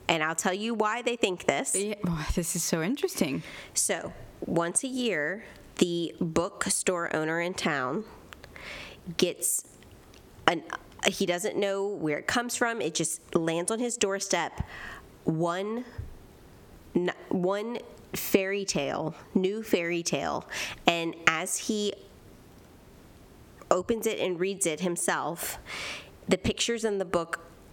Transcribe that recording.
and I'll tell you why they think this. Yeah, well, this is so interesting. So once a year, the bookstore owner in town gets an—he doesn't know where it comes from. It just lands on his doorstep. One, one fairy tale, new fairy tale, and as he opens it and reads it himself, the pictures in the book.